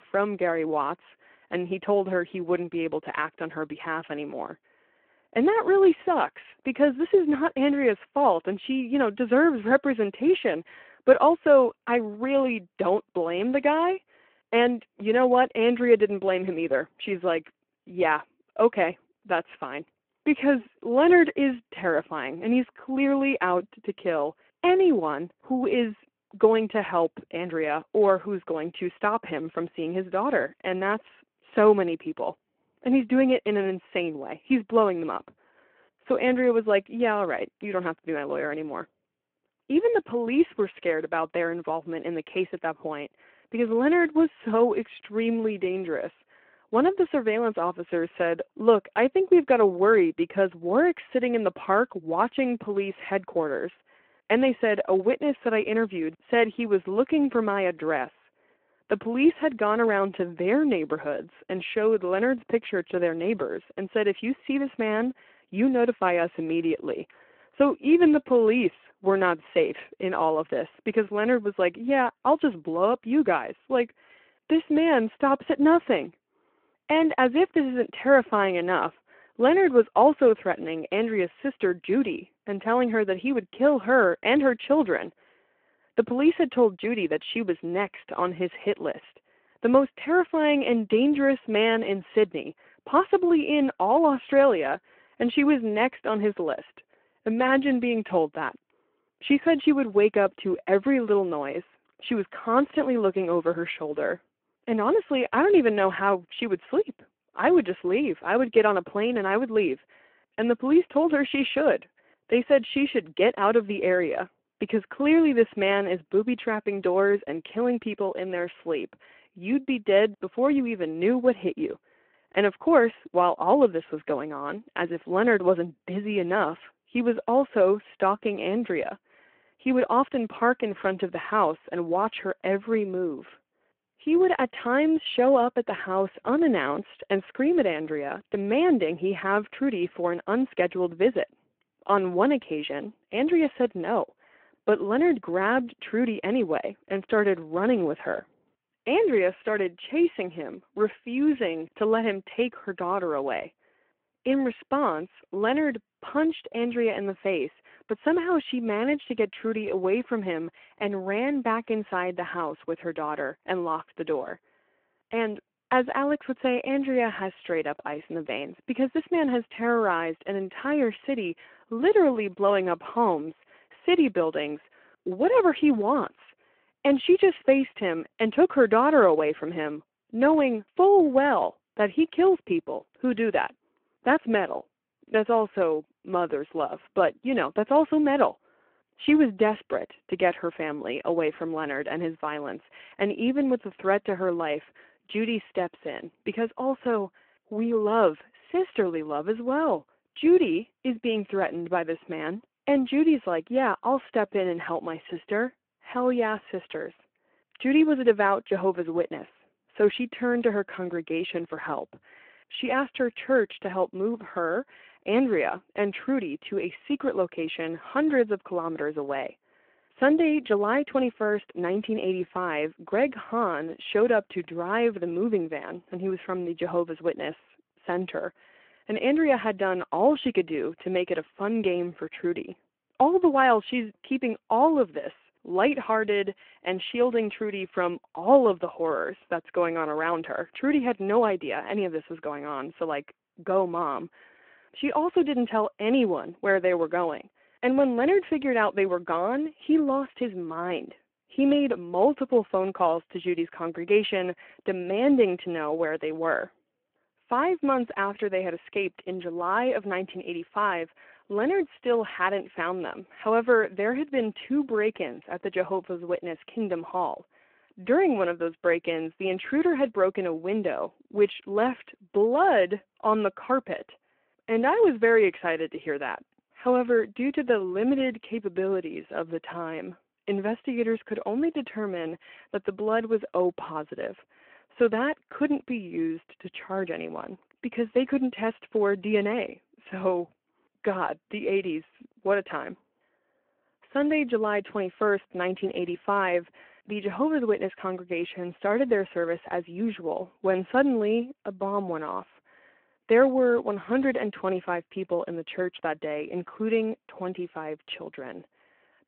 from Gary Watts and he told her he wouldn't be able to act on her behalf anymore and that really sucks because this is not andrea's fault and she you know deserves representation but also i really don't blame the guy and you know what andrea didn't blame him either she's like yeah okay that's fine because leonard is terrifying and he's clearly out to kill anyone who is going to help andrea or who's going to stop him from seeing his daughter and that's so many people and he's doing it in an insane way. He's blowing them up. So Andrea was like, Yeah, all right. You don't have to be my lawyer anymore. Even the police were scared about their involvement in the case at that point, because Leonard was so extremely dangerous. One of the surveillance officers said, Look, I think we've got to worry because Warwick's sitting in the park watching police headquarters. And they said, A witness that I interviewed said he was looking for my address. The police had gone around to their neighborhoods and showed Leonard's picture to their neighbors and said, If you see this man, you notify us immediately. So even the police were not safe in all of this because Leonard was like, Yeah, I'll just blow up you guys. Like, this man stops at nothing. And as if this isn't terrifying enough, Leonard was also threatening Andrea's sister, Judy, and telling her that he would kill her and her children. The police had told Judy that she was next on his hit list. The most terrifying and dangerous man in Sydney, possibly in all Australia, and she was next on his list. Imagine being told that. She said she would wake up to every little noise. She was constantly looking over her shoulder. And honestly, I don't even know how she would sleep. I would just leave. I would get on a plane and I would leave. And the police told her she should. They said she should get out of the area. Because clearly this man is booby trapping doors and killing people in their sleep, you'd be dead before you even knew what hit you. And of course, while all of this was going on, as if Leonard wasn't busy enough, he was also stalking Andrea. He would often park in front of the house and watch her every move. He would at times show up at the house unannounced and scream at Andrea, demanding he have Trudy for an unscheduled visit. On one occasion, Andrea said no. But Leonard grabbed Trudy anyway and started running with her. Andrea started chasing him, refusing to let him take her daughter away. In response, Leonard punched Andrea in the face, but somehow she managed to get Trudy away from him and ran back inside the house with her daughter and locked the door. And As Alex would say, Andrea has straight up ice in the veins, because this man has terrorized an entire city, literally blowing up homes, city buildings, whatever he wants, and she just faced him and took her daughter away from him, knowing full well that he kills people who do that. That's metal-that's also mother's love, but you know, that's also metal. She was desperate to get her family away from Leonard and his violence, and even with the threat to her life. Judy steps in because also we love sisterly love as well. Judy is being threatened by this man, and Judy's like, Yeah, I'll step in and help my sister. Hell yeah, sisters. Judy was a devout Jehovah's Witness, so she turned to her congregation for help. She asked her church to help move her, Andrea, and Trudy to a secret location hundreds of kilometers away. Sunday, July 21st, 1985, Greg Hahn showed up to drive the moving van and he was from the Jehovah's Witness center. And Andrea had done all she could do to make it a fun game for Trudy. All the while she's keeping all of this lighthearted and shielding Trudy from all of the horrors that's going on around her. Trudy had no idea any of this was going on, so like, go mom. She also didn't tell anyone where they were going. And when Leonard figured out they were gone, he lost his mind. He made multiple phone calls to Judy's congregation, demanding to know where they were. Five months after they had escaped in July of 1985, Leonard still hadn't found them. However, there had been two break ins at the Jehovah's Witness Kingdom Hall. During one of those break ins, the intruder had broken a window, which left blood on the carpet. And I was very excited to hear that however due to the limited capabilities of the time investigators could only determine that the blood was o positive so that couldn't be used to charge anyone because they couldn't test for dna so god the eighties what a time. sunday july twenty first nineteen eighty five the jehovah's witness congregation started their service as usual when suddenly a bomb went off there were 125 people in the church that day including 25 children